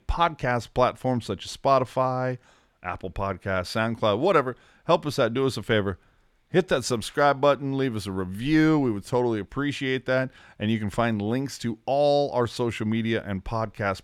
podcast platform such as Spotify, Apple Podcasts, SoundCloud, whatever, help us out. Do us a favor. Hit that subscribe button, leave us a review. We would totally appreciate that. And you can find links to all our social media and podcast